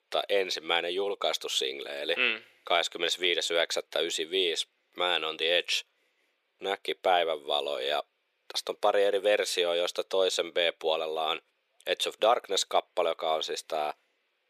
ensimmäinen julkaistu single, eli mm. 25.9.95, Man on the Edge, näki päivänvaloja. Tästä on pari eri versioa, joista toisen B-puolella on Edge of Darkness kappale, joka on siis tämä